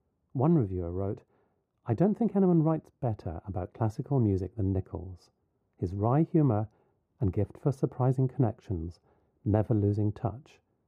One reviewer wrote I don't think anyone writes better about classical music than Nichols, his wry humour and gift for surprising connections never losing touch